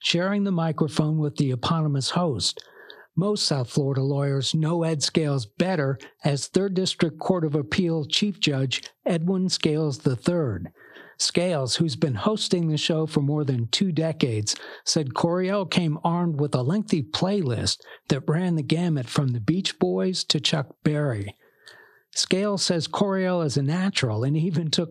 sharing the microphone with the eponymous host. Most South Florida lawyers know Ed Scales better as Third District Court of Appeal Chief Judge Edwin Scales III. Scales, who's been hosting the show for more than two decades, said Coriel came armed with a lengthy playlist that ran the gamut from the Beach Boys to Chuck Berry. Scales says Coriel is a natural and even